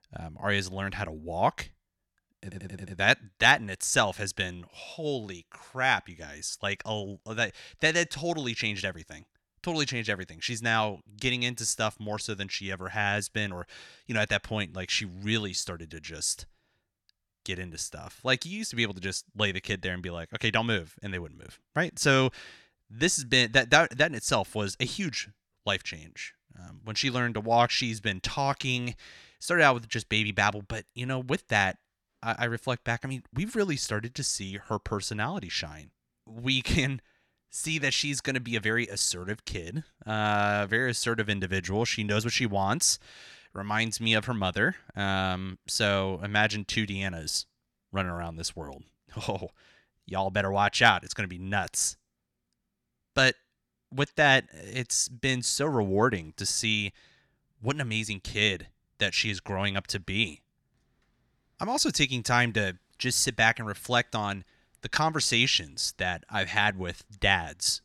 Um, Aria's learned how to walk that that in itself has been holy crap you guys like oh, that that that totally changed everything totally changed everything she's now getting into stuff more so than she ever has been or you know at that point like she really started to just get into stuff like you used to be able to just lay the kid there and be like okay don't move and they wouldn't move right so this has been that that that in itself was a huge life change um, when she learned to walk she's been talking started out with just baby babble but you know with that I reflect back. I mean, we've really started to see her personality shine. We can see that she's going to be a very assertive kid, a uh, very assertive individual. She knows what she wants, reminds me of her mother. Um, so imagine two Deanna's running around this world. Oh, y'all better watch out. It's going to be nuts. But with that, it's been so rewarding to see what an amazing kid that she is growing up to be i'm also taking time to just sit back and reflect on the conversations that i've had with dads